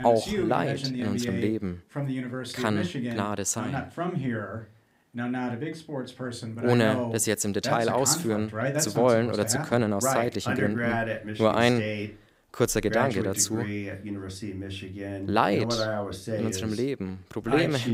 auch Leid in unserem Leben kann Gnade sein. Ohne das jetzt im Detail ausführen zu wollen oder zu können aus zeitlichen Gründen, nur ein kurzer Gedanke dazu. Leid in unserem Leben, Probleme